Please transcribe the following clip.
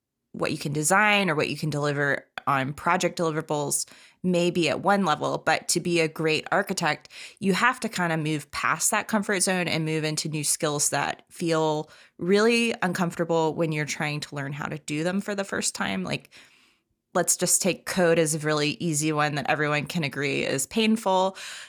what you can design or what you can deliver on project deliverables maybe at one level but to be a great architect you have to kind of move past that comfort zone and move into new skills that feel really uncomfortable when you're trying to learn how to do them for the first time like let's just take code as a really easy one that everyone can agree is painful